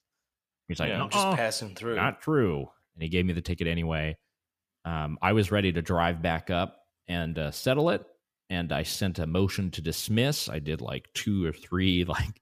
He's like, yeah, I'm "Just nah, passing through." Not true. And he gave me the ticket anyway. Um, I was ready to drive back up and uh, settle it. And I sent a motion to dismiss. I did like two or three, like